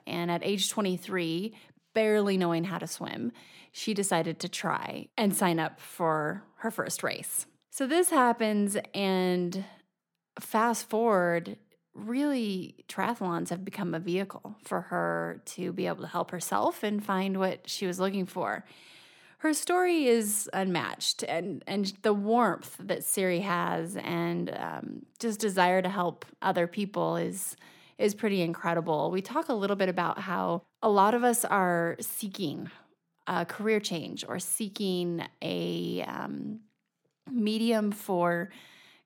And at age 23, barely knowing how to swim, she decided to try and sign up for her first race. So this happens, and fast forward, really, triathlons have become a vehicle for her to be able to help herself and find what she was looking for. Her story is unmatched, and, and the warmth that Siri has, and um, just desire to help other people is, is pretty incredible. We talk a little bit about how a lot of us are seeking a career change or seeking a um, medium for